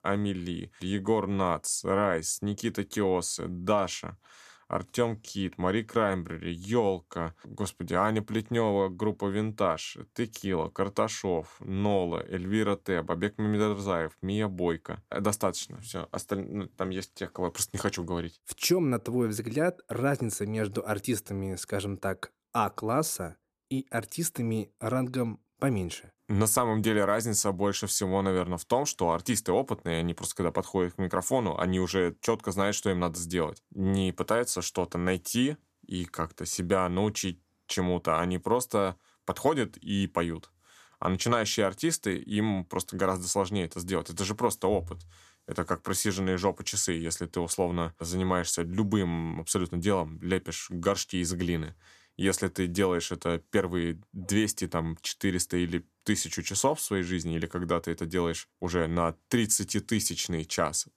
Амели, Егор Нац, Райс, Никита Киосы, Даша. Артем Кит, Мари Краймбрили, Елка, Господи, Аня Плетнева, группа Винтаж, Текила, Карташов, Нола, Эльвира Т, Бабек Мамедорзаев, Мия Бойко. Достаточно. Все. Остальные там есть тех, кого я просто не хочу говорить. В чем, на твой взгляд, разница между артистами, скажем так, А-класса и артистами рангом Поменьше. На самом деле разница больше всего, наверное, в том, что артисты опытные, они просто когда подходят к микрофону, они уже четко знают, что им надо сделать. Не пытаются что-то найти и как-то себя научить чему-то. Они просто подходят и поют. А начинающие артисты, им просто гораздо сложнее это сделать. Это же просто опыт. Это как просиженные жопы часы, если ты условно занимаешься любым абсолютно делом лепишь горшки из глины если ты делаешь это первые 200, там, 400 или 1000 часов в своей жизни, или когда ты это делаешь уже на 30-тысячный час,